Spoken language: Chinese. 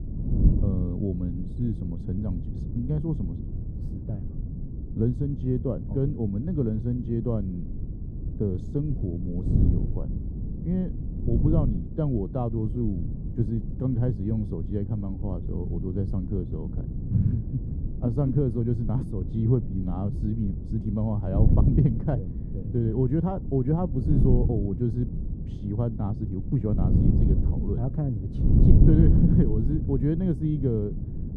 ，呃，我们是什么成长应该说什么时代吗？人生阶段跟我们那个人生阶段的生活模式有关、okay，因为我不知道你，但我大多数。就是刚开始用手机在看漫画的时候，我都在上课的时候看。啊，上课的时候就是拿手机会比拿实体实体漫画还要方便看。对对,對,對,對我觉得他，我觉得他不是说哦，我就是喜欢拿实体，我不喜欢拿实体这个讨论。還要看看你的情境。对对对，我是我觉得那个是一个